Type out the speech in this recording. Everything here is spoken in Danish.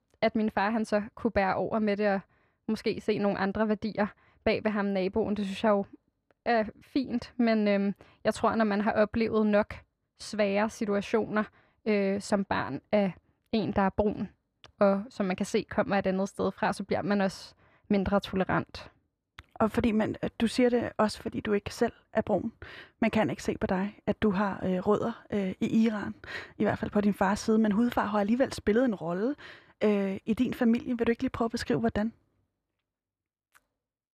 at min far han så kunne bære over med det og måske se nogle andre værdier bag ved ham naboen, det synes jeg jo er fint, men øh, jeg tror, når man har oplevet nok svære situationer øh, som barn af en, der er brun, og som man kan se kommer et andet sted fra, så bliver man også mindre tolerant. Og fordi man, du siger det også, fordi du ikke selv er brun. man kan ikke se på dig, at du har øh, rødder øh, i Iran, i hvert fald på din fars side. Men hudfar har alligevel spillet en rolle øh, i din familie. Vil du ikke lige prøve at beskrive, hvordan?